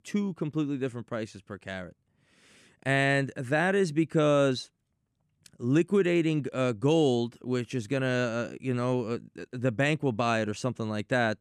two completely different prices per carat and that is because Liquidating uh, gold, which is gonna, uh, you know, uh, the bank will buy it or something like that.